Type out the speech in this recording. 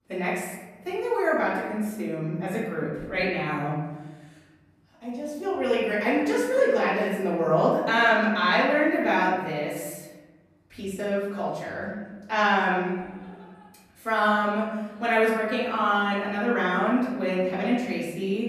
The next thing that we're about to consume as a group right now, I just feel really great. I'm just really glad that it's in the world. Um, I learned about this. Piece of culture um, from when I was working on Another Round with Heaven and Tracy,